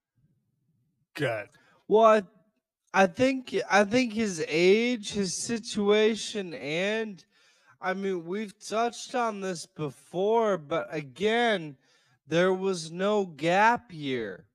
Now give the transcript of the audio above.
got what well, I- I think I think his age his situation and I mean we've touched on this before but again there was no gap year